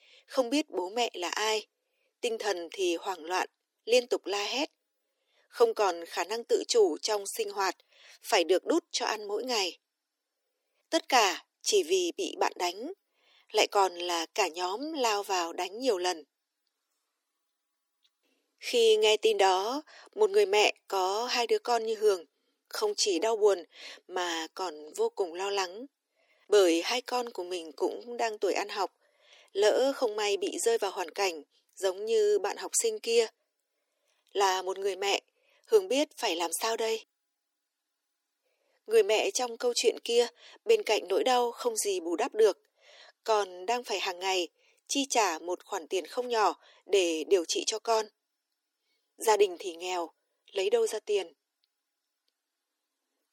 không biết bố mẹ là ai tinh thần thì hoảng loạn liên tục la hét không còn khả năng tự chủ trong sinh hoạt phải được đút cho ăn mỗi ngày. Tất cả chỉ vì bị bạn đánh, lại còn là cả nhóm lao vào đánh nhiều lần. Khi nghe tin đó, một người mẹ có hai đứa con như Hường, không chỉ đau buồn mà còn vô cùng lo lắng, bởi hai con của mình cũng đang tuổi ăn học, lỡ không may bị rơi vào hoàn cảnh giống như bạn học sinh kia. Là một người mẹ, Hường biết phải làm sao đây? Người mẹ trong câu chuyện kia, bên cạnh nỗi đau không gì bù đắp được, còn đang phải hàng ngày chi trả một khoản tiền không nhỏ để điều trị cho con. Gia đình thì nghèo, lấy đâu ra tiền?